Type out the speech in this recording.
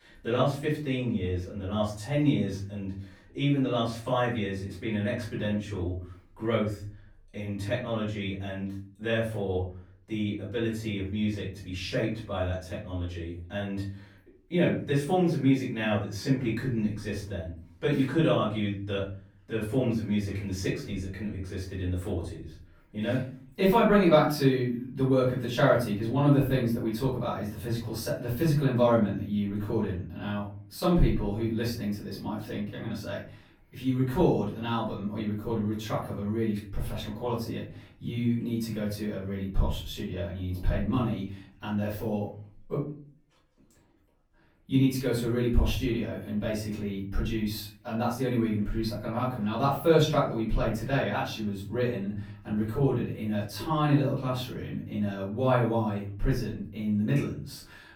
the last fifteen years, and the last ten years, and even the last five years. It's been an exponential growth in technology, and therefore the ability of music to be shaped by that technology and you know there's forms of music now that simply couldn't exist then but you could argue that there are forms of music in the 60s that couldn't have existed in the 40s you know if i bring it back to the work of the charity because one of the things that we talk about is the physical set the physical environment that you record in and now some people who are listening to this might think i'm going to say if you record an album or you record a re- track of a really professional quality you need to go to a really posh studio and you need to pay money and therefore oops, You need to go to a really posh studio and basically produce, and that's the only way you're going to produce that kind of outcome. Now, that first track that we played today actually was written and recorded in a tiny little classroom in a YOI prison in the Midlands.